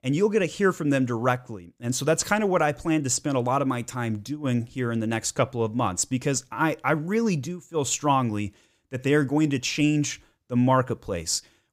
and you'll get to hear from them directly. And so that's kind of what I plan to spend a lot of my time doing here in the next couple of months, because I, I really do feel strongly that they are going to change the marketplace.